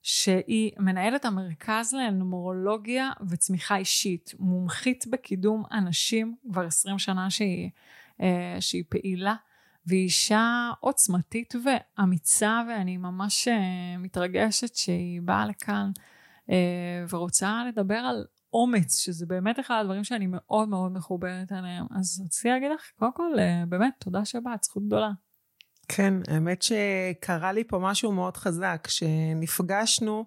שהיא מנהלת המרכז לנומרולוגיה וצמיחה אישית, מומחית בקידום אנשים כבר עשרים שנה שהיא, שהיא פעילה והיא אישה עוצמתית ואמיצה ואני ממש מתרגשת שהיא באה לכאן ורוצה לדבר על אומץ שזה באמת אחד הדברים שאני מאוד מאוד מחוברת עליהם אז רוצה להגיד לך קודם כל באמת תודה שבאת זכות גדולה כן, האמת שקרה לי פה משהו מאוד חזק. כשנפגשנו,